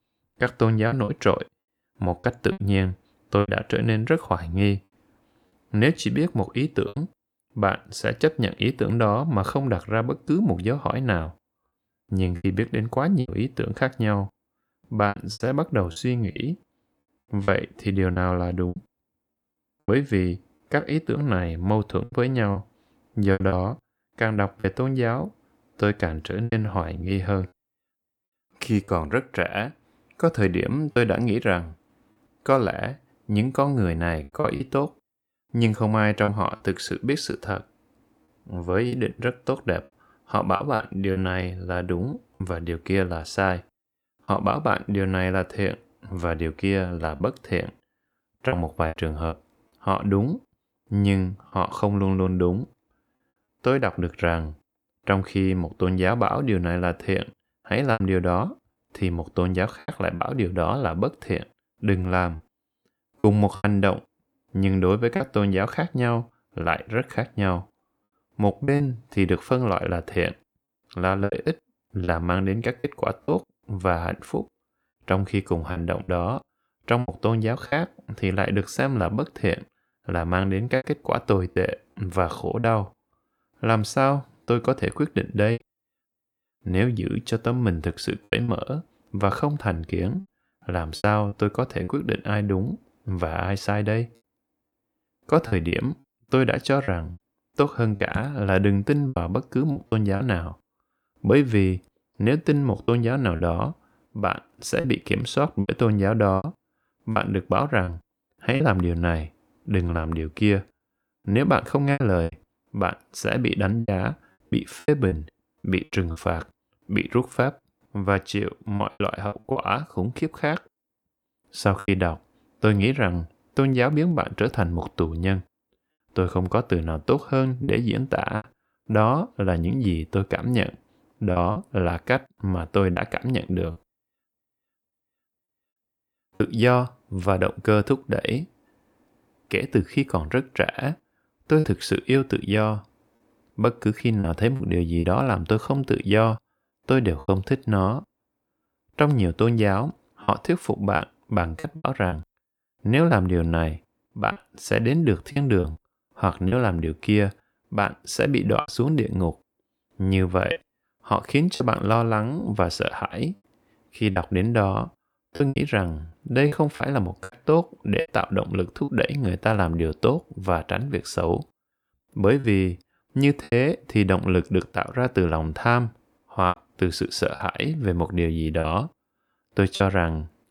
các tôn giáo nổi trội, một cách tự nhiên, tôi đã trở nên rất hoài nghi. Nếu chỉ biết một ý tưởng, bạn sẽ chấp nhận ý tưởng đó mà không đặt ra bất cứ một dấu hỏi nào nhưng khi biết đến quá nhiều ý tưởng khác nhau bạn sẽ bắt đầu suy nghĩ vậy thì điều nào là đúng bởi vì các ý tưởng này mâu thuẫn với nhau do đó càng đọc về tôn giáo tôi càng trở nên hoài nghi hơn khi còn rất trẻ có thời điểm tôi đã nghĩ rằng có lẽ những con người này có ý tốt nhưng không ai trong họ thực sự biết sự thật với ý định rất tốt đẹp họ bảo bạn điều này là đúng và điều kia là sai họ bảo bạn điều này là thiện và điều kia là bất thiện trong một vài trường hợp họ đúng nhưng họ không luôn luôn đúng tôi đọc được rằng trong khi một tôn giáo bảo điều này là thiện hãy làm điều đó thì một tôn giáo khác lại bảo điều đó là bất thiện đừng làm cùng một hành động nhưng đối với các tôn giáo khác nhau lại rất khác nhau. Một bên thì được phân loại là thiện, là lợi ích, là mang đến các kết quả tốt và hạnh phúc, trong khi cùng hành động đó trong một tôn giáo khác thì lại được xem là bất thiện, là mang đến các kết quả tồi tệ và khổ đau. Làm sao tôi có thể quyết định đây? Nếu giữ cho tâm mình thực sự cởi mở và không thành kiến, làm sao tôi có thể quyết định ai đúng và ai sai đây? có thời điểm tôi đã cho rằng tốt hơn cả là đừng tin vào bất cứ một tôn giáo nào bởi vì nếu tin một tôn giáo nào đó bạn sẽ bị kiểm soát bởi tôn giáo đó bạn được bảo rằng hãy làm điều này đừng làm điều kia nếu bạn không nghe lời bạn sẽ bị đánh giá bị phê bình bị trừng phạt bị rút pháp và chịu mọi loại hậu quả khủng khiếp khác sau khi đọc tôi nghĩ rằng tôn giáo biến bạn trở thành một tù nhân tôi không có từ nào tốt hơn để diễn tả đó là những gì tôi cảm nhận đó là cách mà tôi đã cảm nhận được tự do và động cơ thúc đẩy kể từ khi còn rất trẻ tôi thực sự yêu tự do bất cứ khi nào thấy một điều gì đó làm tôi không tự do tôi đều không thích nó trong nhiều tôn giáo họ thuyết phục bạn bằng cách bảo rằng nếu làm điều này bạn sẽ đến được thiên đường hoặc nếu làm điều kia bạn sẽ bị đọa xuống địa ngục như vậy họ khiến cho bạn lo lắng và sợ hãi khi đọc đến đó tôi nghĩ rằng đây không phải là một cách tốt để tạo động lực thúc đẩy người ta làm điều tốt và tránh việc xấu bởi vì như thế thì động lực được tạo ra từ lòng tham hoặc từ sự sợ hãi về một điều gì đó tôi cho rằng